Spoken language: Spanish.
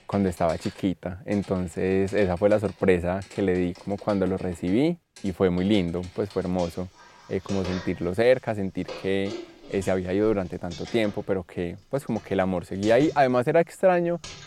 cuando estaba chiquita. Entonces esa fue la sorpresa que le di como cuando lo recibí y fue muy lindo, pues fue hermoso eh, como sentirlo cerca, sentir que eh, se había ido durante tanto tiempo, pero que pues como que el amor seguía ahí. Además era extraño,